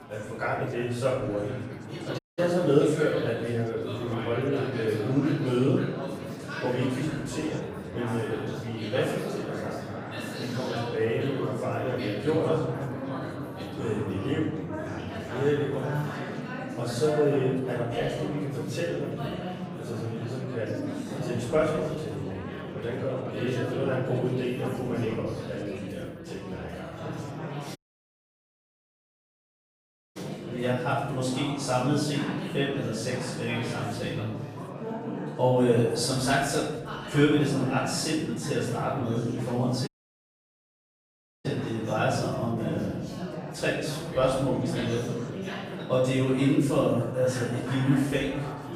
at få gang i det så hurtigt. Og det har så medført, at vi har kunne holde et øh, unligt møde, hvor vi ikke diskuterer, men øh, vi reflekterer sammen. Vi kommer tilbage med nogle erfaringer, vi har gjort os med øh, en elev eller flere elever. Og så øh, er der plads til, at vi kan fortælle om det. Altså, så vi ligesom kan stille spørgsmål til hinanden. Hvordan gør du det? Og det var da en god idé, og kunne man ikke også? Alle de der ting, man er i gang med. Ikke? Vi har haft måske samlet set fem eller seks læringssamtaler. Og øh, som sagt, så kører vi det sådan ret simpelt til at starte med, i forhold til, at det drejer sig om øh, tre spørgsmål, vi stiller dem. Og det er jo inden for altså, et givet fag,